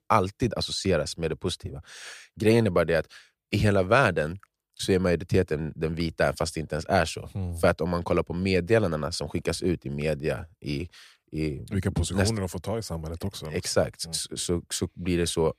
alltid associeras med det positiva. Grejen är bara det att i hela världen så är majoriteten den vita, fast det inte ens är så. Mm. För att om man kollar på meddelandena som skickas ut i media. I, i Vilka positioner nästa... de får ta i samhället också. Exakt. Mm. Så, så, så blir det så,